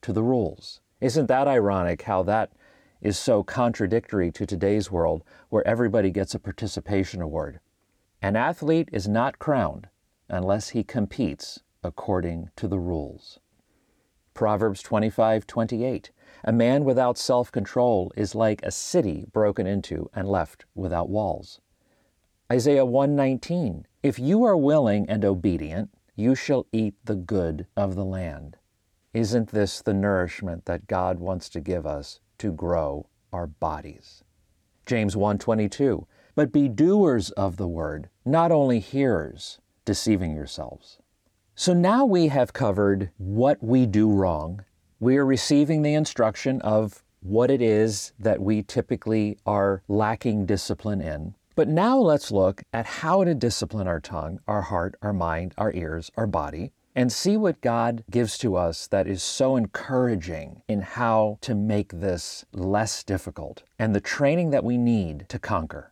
to the rules. Isn't that ironic how that is so contradictory to today's world, where everybody gets a participation award? An athlete is not crowned unless he competes according to the rules. Proverbs 25:28: "A man without self-control is like a city broken into and left without walls." Isaiah 19. "If you are willing and obedient, you shall eat the good of the land." Isn't this the nourishment that God wants to give us to grow our bodies? James 1:22. But be doers of the word, not only hearers deceiving yourselves. So now we have covered what we do wrong. We are receiving the instruction of what it is that we typically are lacking discipline in. But now let's look at how to discipline our tongue, our heart, our mind, our ears, our body and see what God gives to us that is so encouraging in how to make this less difficult and the training that we need to conquer.